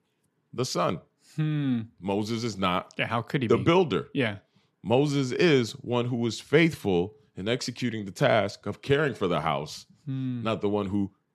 the son. Hmm. Moses is not yeah, how could he the be? builder. Yeah. Moses is one who was faithful in executing the task of caring for the house, hmm. not the one who